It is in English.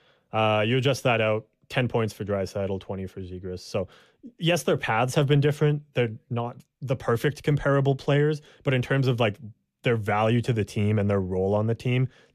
Uh, you adjust that out. Ten points for Dreisaitl, twenty for Zegers. So, yes, their paths have been different. They're not the perfect comparable players, but in terms of like their value to the team and their role on the team,